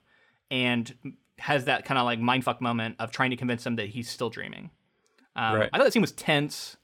and has that kind of like mind fuck moment of trying to convince him that he's still dreaming. Um, right. I thought that scene was tense.